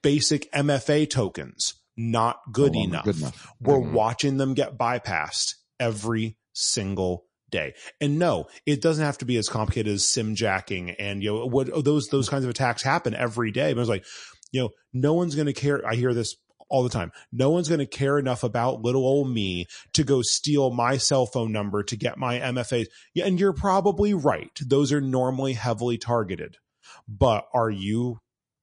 basic MFA tokens. Not good, no enough. good enough. We're mm-hmm. watching them get bypassed every single day, and no, it doesn't have to be as complicated as SIM jacking. And you know what? Those those kinds of attacks happen every day. But I like, you know, no one's going to care. I hear this all the time. No one's going to care enough about little old me to go steal my cell phone number to get my MFA. Yeah, and you're probably right. Those are normally heavily targeted. But are you?